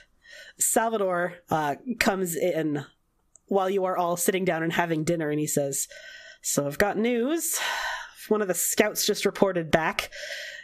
salvador uh comes in while you are all sitting down and having dinner and he says so i've got news one of the scouts just reported back